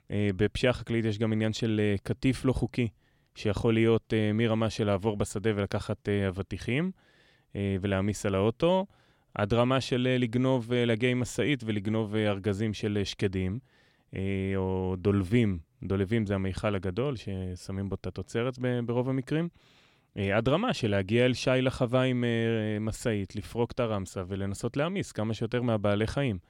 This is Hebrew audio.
בפשיעה חקלאית יש גם עניין של קטיף לא חוקי. שיכול להיות מרמה של לעבור בשדה ולקחת אבטיחים ולהעמיס על האוטו, עד רמה של לגנוב, להגיע עם משאית ולגנוב ארגזים של שקדים, או דולבים, דולבים זה המיכל הגדול ששמים בו את התוצרת ברוב המקרים, עד רמה של להגיע אל שי לחווה עם משאית, לפרוק את הרמסה ולנסות להעמיס כמה שיותר מהבעלי חיים.